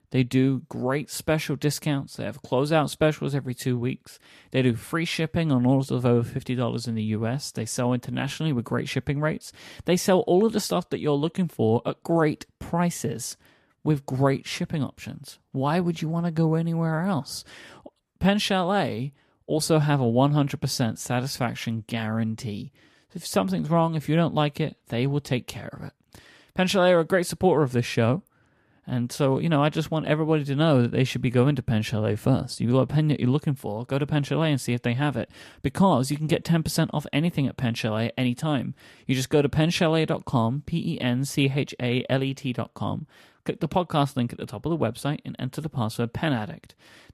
they do great special discounts. They have closeout specials every two weeks. They do free shipping on orders of over $50 in the US. They sell internationally with great shipping rates. They sell all of the stuff that you're looking for at great prices with great shipping options. Why would you want to go anywhere else? Penchalet also have a 100% satisfaction guarantee. If something's wrong, if you don't like it, they will take care of it. Penchalet are a great supporter of this show. And so, you know, I just want everybody to know that they should be going to Penchalet first. You've got a pen that you're looking for, go to Penchalet and see if they have it. Because you can get 10% off anything at Penchalet at any time. You just go to P E N C H A L E T P-E-N-C-H-A-L-E-T.com, click the podcast link at the top of the website and enter the password penaddict.